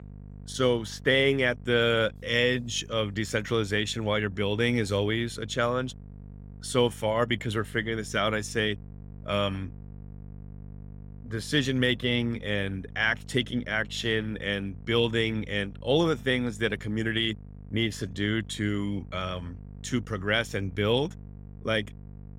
so staying at the edge of decentralization while you're building is always a challenge so far because we're figuring this out i say um, decision making and act taking action and building and all of the things that a community needs to do to um to progress and build like